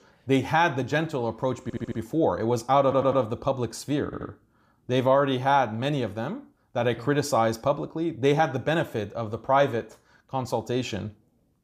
They had the gentle approach before. It was out of the public sphere. They've already had many of them that I okay. criticized publicly. They had the benefit of the private consultation.